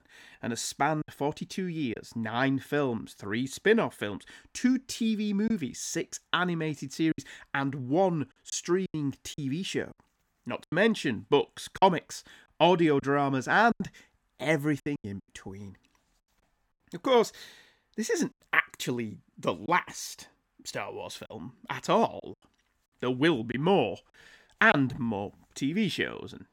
and has spanned 42 years, nine films, three spin off films, two TV movies, six animated series, and one streaming TV show. Not to mention books, comics, audio dramas, and everything in between. Of course, this isn't actually the last Star Wars film at all. There will be more, and more TV shows and